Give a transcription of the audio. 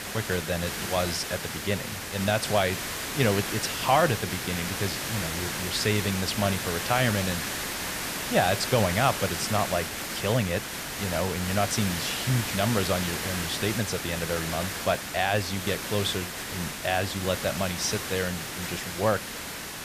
quicker than it was at the beginning. And that's why, you know, it, it's hard at the beginning, because, you know, you're, you're saving this money for retirement. And yeah, it's going up, but it's not like killing it, you know, and you're not seeing these huge numbers on your on your statements at the end of every month. But as you get closer, and as you let that money sit there and, and just work,